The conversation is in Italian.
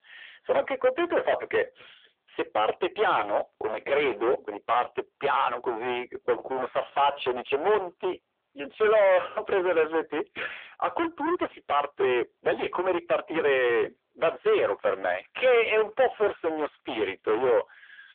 Sono anche contento del fatto che. Se parte piano, come credo, quindi parte piano, così qualcuno si affaccia e dice: Monti, io ce l'ho preso l'FT. A quel punto si parte da lì, è come ripartire da zero per me, che è un po' forse il mio spirito. Io